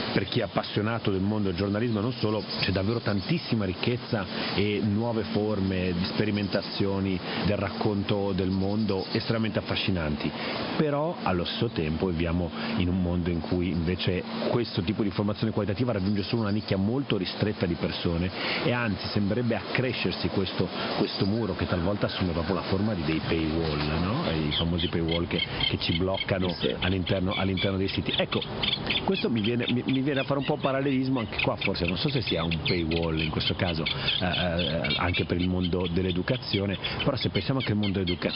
per chi è appassionato del mondo del giornalismo non solo c'è davvero tantissima ricchezza e nuove forme di sperimentazioni del racconto del mondo estremamente affascinanti, però allo stesso tempo viviamo in un mondo in cui invece questo tipo di formazione qualitativa raggiunge solo una nicchia molto ristretta di persone e anzi sembrerebbe accrescersi questo, questo muro che talvolta assume proprio la forma di dei paywall, no? i famosi paywall che, che ci bloccano sì. all'interno, all'interno dei siti. Ecco. Questo mi viene, mi viene a fare un po' parallelismo anche qua, forse non so se sia un paywall in questo caso, eh, anche per il mondo dell'educazione. Però, se pensiamo anche al mondo